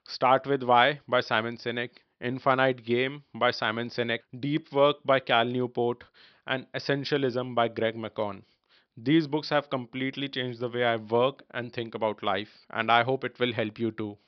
Start with "Why" by Simon Sinek, "Infinite Game" by Simon Sinek, "Deep Work" by Cal Newport, and "Essentialism" by Greg McKeown. These books have completely changed the way I work and think about life, and I hope it will help you too.